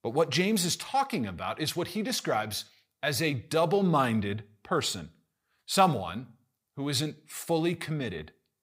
But what James is talking about is what he describes as a double minded person, someone who isn't fully committed